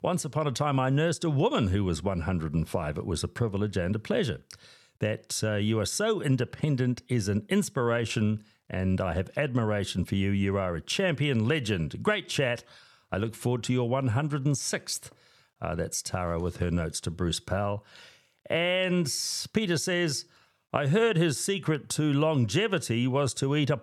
Once upon a time, I nursed a woman who was 105. It was a privilege and a pleasure. That uh, you are so independent is an inspiration, and I have admiration for you. You are a champion legend. Great chat. I look forward to your 106th. Uh, that's Tara with her notes to Bruce Powell. And Peter says, I heard his secret to longevity was to eat a